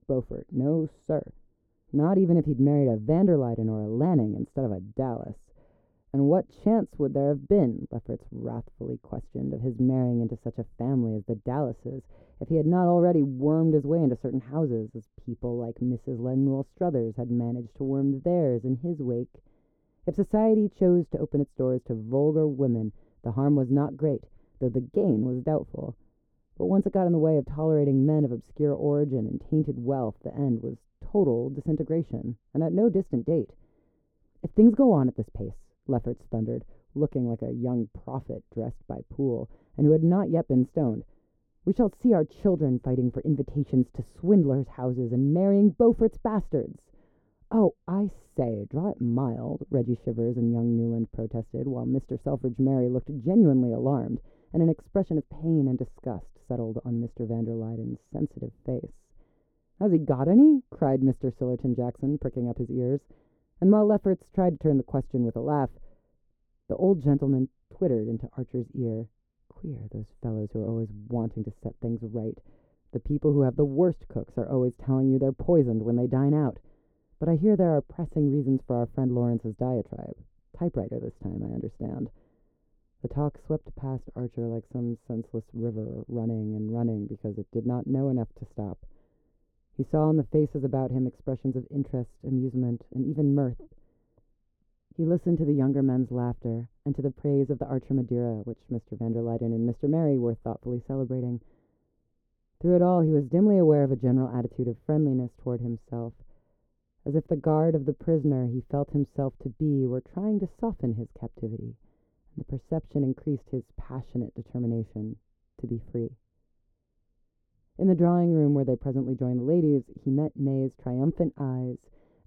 Beaufort, No, sir. Not even if he'd married a Van der Luyden or a Lanning instead of a Dallas, and what chance would there have been Lefferts wrathfully questioned of his marrying into such a family as the Dallases, if he had not already wormed his way into certain houses as people like Mrs. Lenwell Struthers had managed to worm theirs in his wake, If society chose to open its doors to vulgar women, the harm was not great, though the gain was doubtful. But once it got in the way of tolerating men of obscure origin and tainted wealth, the end was total disintegration, and at no distant date. "If things go on at this pace," Lefferts thundered, looking like a young prophet dressed by pool, and who had not yet been stoned, "we shall see our children fighting for invitations to swindlers' houses and marrying Beaufort's bastards. "'Oh, I say, draw it mild,' Reggie Shivers and young Newland protested while Mr. Selfridge Mary looked genuinely alarmed and an expression of pain and disgust settled on Mr. van der Luyden's sensitive face. "'Has he got any?' cried Mr. Sillerton Jackson, pricking up his ears. And while Lefferts tried to turn the question with a laugh, the old gentleman twittered into Archer's ear, "'Queer, those fellows who are always wanting to set things right. "'The people who have the worst cooks are always telling you they're poisoned when they dine out.' But I hear there are pressing reasons for our friend Lawrence's diatribe. Typewriter this time, I understand. The talk swept past Archer like some senseless river running and running because it did not know enough to stop. He saw on the faces about him expressions of interest, amusement, and even mirth. He listened to the younger men's laughter and to the praise of the Archer Madeira, which Mr. van der Luyden and Mr. Merry were thoughtfully celebrating. Through it all, he was dimly aware of a general attitude of friendliness toward himself. As if the guard of the prisoner he felt himself to be were trying to soften his captivity, and the perception increased his passionate determination to be free. In the drawing room, where they presently joined the ladies, he met May's triumphant eyes